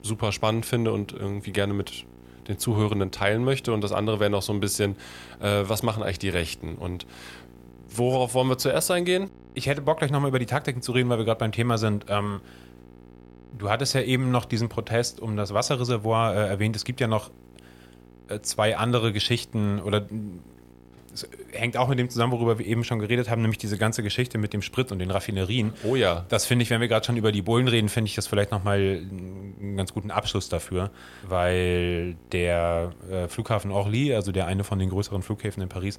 super spannend finde und irgendwie gerne mit den Zuhörenden teilen möchte. Und das andere wäre noch so ein bisschen, äh, was machen eigentlich die Rechten? Und worauf wollen wir zuerst eingehen? Ich hätte Bock gleich nochmal über die Taktiken zu reden, weil wir gerade beim Thema sind. Ähm, du hattest ja eben noch diesen Protest um das Wasserreservoir äh, erwähnt. Es gibt ja noch äh, zwei andere Geschichten oder... Es hängt auch mit dem zusammen, worüber wir eben schon geredet haben, nämlich diese ganze Geschichte mit dem Sprit und den Raffinerien. Oh ja. Das finde ich, wenn wir gerade schon über die Bullen reden, finde ich das vielleicht nochmal einen ganz guten Abschluss dafür, weil der äh, Flughafen Orly, also der eine von den größeren Flughäfen in Paris,